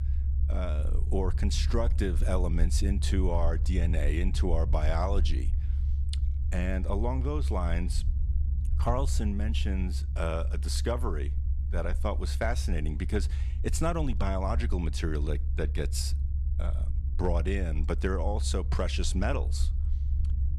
or constructive elements into our dna into our biology and along those lines carlson mentions uh, a discovery that I thought was fascinating because it's not only biological material that, that gets uh, brought in, but there are also precious metals